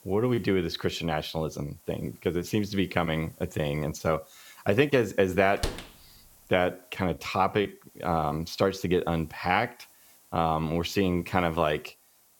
what do we do with this christian nationalism thing because it seems to be coming a thing and so i think as as that that kind of topic um, starts to get unpacked um, we're seeing kind of like